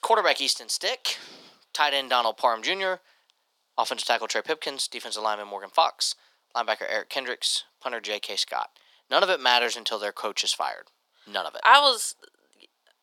Quarterback Easton Stick. Tight end Donald Parham Jr. Offensive tackle Trey Pipkins. Defensive lineman Morgan Fox. Linebacker Eric Kendricks. Punter J.K. Scott. None of it matters until their coach is fired. None of it. I was